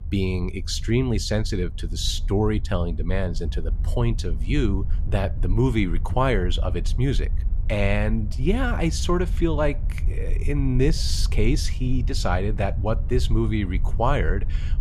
being extremely sensitive to the storytelling demands and to the point of view that the movie requires of its music. And yeah, I sort of feel like in this case, he decided that what this movie required